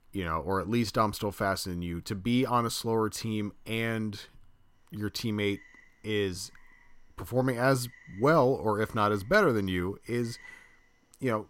you know, or at least I'm still faster than you. To be on a slower team and your teammate is performing as well, or if not, as better than you, is you know,